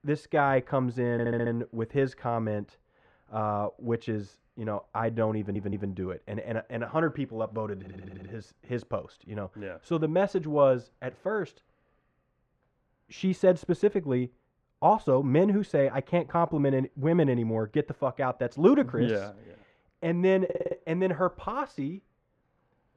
this guy comes in with his comment uh, which is you know i don't even do it and and a and hundred people upvoted his his post you know yeah. so the message was at first she said specifically also men who say i can't compliment any- women anymore get the fuck out that's ludicrous yeah, yeah. and then and then her posse